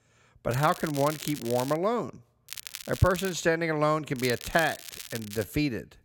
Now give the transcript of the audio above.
But how can one keep warm alone? A person standing alone can be attacked and defeated,